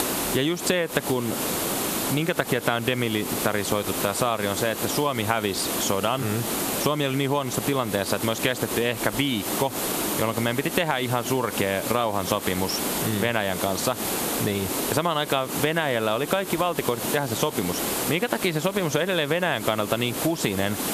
Ja just se, että kun minkä takia tämä on demilitarisoitu, tämä saari, on se, että Suomi hävisi sodan. Mm. Suomi oli niin huonossa tilanteessa, että me olisi kestetty ehkä viikko, jolloin meidän piti tehdä ihan surkea rauhansopimus mm. Venäjän kanssa. Niin. Ja samaan aikaan Venäjällä oli kaikki valtikortit tehdä se sopimus. Minkä takia se sopimus on edelleen Venäjän kannalta niin kusinen,